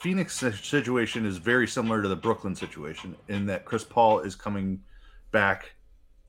situation is very similar to the Brooklyn situation in that Chris Paul is coming back